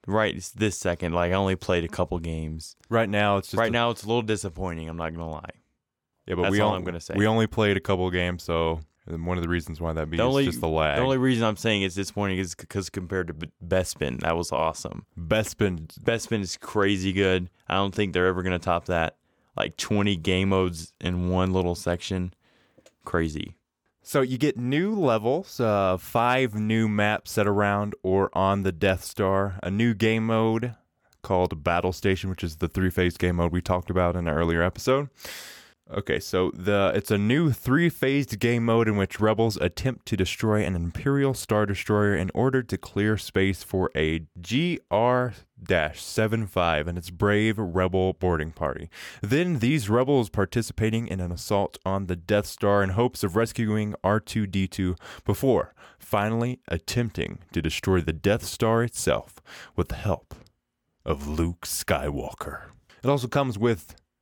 Right, it's this second. Like I only played a couple games. Right now it's just Right a, now it's a little disappointing, I'm not going to lie. Yeah, but That's we all only, I'm going to say. We only played a couple games, so one of the reasons why that be the is only, just the lag. The only reason I'm saying it's disappointing is because compared to B- Best Spin, that was awesome. Best Spin Best is crazy good. I don't think they're ever going to top that. Like 20 game modes in one little section crazy. So you get new levels, uh five new maps set around or on the Death Star, a new game mode called Battle Station which is the three-phase game mode we talked about in an earlier episode. Okay, so the it's a new three-phased game mode in which rebels attempt to destroy an imperial star destroyer in order to clear space for a GR-75 and its brave rebel boarding party. Then these rebels participating in an assault on the Death Star in hopes of rescuing R2D2 before finally attempting to destroy the Death Star itself with the help of Luke Skywalker. It also comes with